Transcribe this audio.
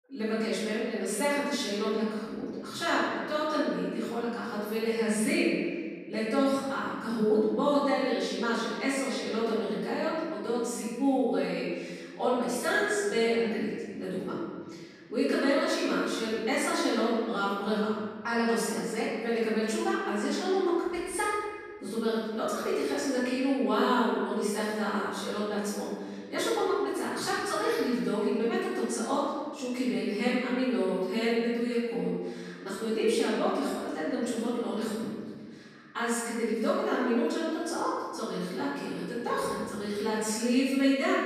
לבקש מהם לנסח את השאלות לקהות, עכשיו אותו תלמיד יכול לקחת ולהזין לתוך הקהות, בוא תן לי רשימה של עשר שאלות אמריקאיות אודות סיפור All My Science באנגלית, לדוגמה. הוא יקבל רשימה של עשר שאלות רב ברירה על הנושא הזה ונקבל תשובה, אז יש לנו מקפצה. זאת אומרת, לא צריך להתייחס לזה כאילו, וואו, הוא לא ניסח את השאלות בעצמו. יש לו פה מקבצה. עכשיו צריך לבדוק אם באמת התוצאות שהוא קיבל הן אמינות, הן מדויקות. אנחנו יודעים שהבוט יכול לתת גם תשובות לא נכונות. אז כדי לבדוק את האמינות של התוצאות, צריך להכיר את התוכן, צריך להצליב מידע